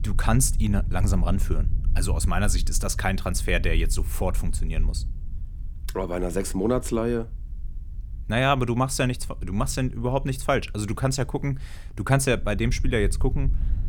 Du kannst ihn langsam ranführen. Also aus meiner Sicht ist das kein Transfer, der jetzt sofort funktionieren muss. Aber bei einer sechs Monatsleihe. Na ja, aber du machst ja nichts. Du machst denn ja überhaupt nichts falsch. Also du kannst ja gucken. Du kannst ja bei dem Spieler jetzt gucken.